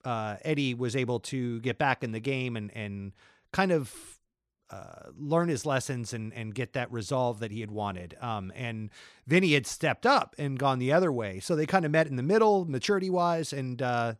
uh, Eddie was able to get back in the game and and kind of uh, learn his lessons and, and get that resolve that he had wanted. Um, and then he had stepped up and gone the other way. So they kind of met in the middle maturity wise. And uh,